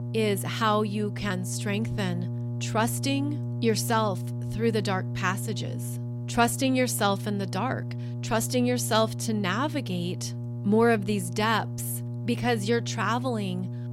is how you can strengthen trusting yourself through the dark passages. Trusting yourself in the dark, trusting yourself to navigate more of these depths because you're traveling